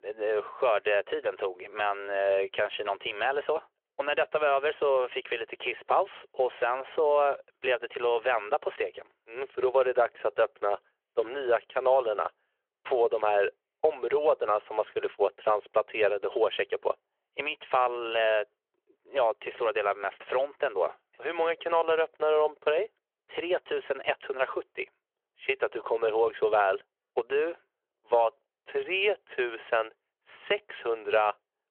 tiden tog, men kanske någon timme eller så. Och när detta var över så fick vi lite kisspaus och sen så blev det till att vända på steken. Mm, för då var det dags att öppna de nya kanalerna på de här områdena som man skulle få transplanterade hårcheckar på. I mitt fall, ja till stora delar mest fronten då. Hur många kanaler öppnade de på dig? 3170. Shit att du kommer ihåg så väl. Och du var